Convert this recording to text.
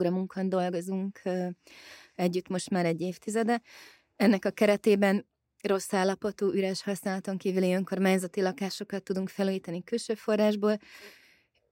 dolgozunk együtt most már egy évtizede. Ennek a keretében rossz állapotú, üres használaton kívüli önkormányzati lakásokat tudunk felújítani külső forrásból,